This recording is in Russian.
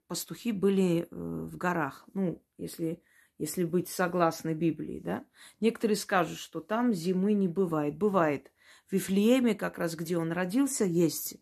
пастухи были в горах. Ну, если если быть согласны Библии, да, некоторые скажут, что там зимы не бывает. Бывает, в Ифлееме, как раз где он родился,